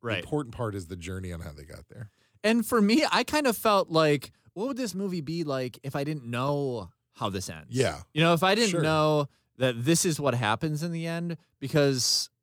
The important part is the journey on how they got there. And for me, I kind of felt like, what would this movie be like if I didn't know how this ends? Yeah. You know, if I didn't sure. know that this is what happens in the end, because